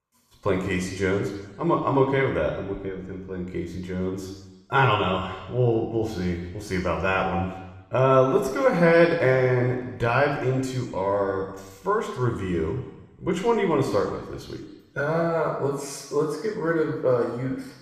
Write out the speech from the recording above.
He's playing Casey Jones. I'm a, I'm okay with that. I'm okay with him playing Casey Jones. I don't know. We'll we'll see. We'll see about that one. Uh let's go ahead and dive into our first review. Which one do you want to start with this week? Uh let's let's get rid of uh